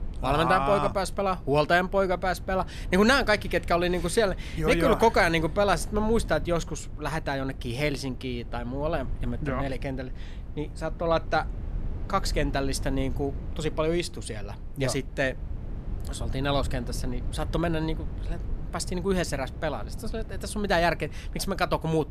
Valmentajan poika pääsi pelaa, huoltajan poika pääsi pelaa. Niin kuin nämä kaikki, ketkä olivat niin siellä, joo, ne joo. kyllä koko ajan niin kuin Mä muistan, että joskus lähdetään jonnekin Helsinkiin tai muualle ja me tulemme no. neljä kentällä. Niin saattoi olla, että kaksi kentällistä niin tosi paljon istui siellä. Ja joo. sitten, jos oltiin neloskentässä, niin saattoi mennä, niin kuin, että päästiin niin kuin yhdessä eräs pelaamaan. Sitten sanoin, että ei tässä ole mitään järkeä. Miksi mä katson, kun muut